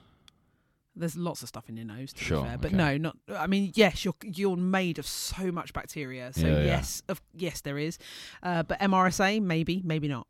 there's lots of stuff in your nose to sure be fair, okay. but no not i mean yes you're you're made of so much bacteria so yeah, yeah. yes of, yes there is uh but mrsa maybe maybe not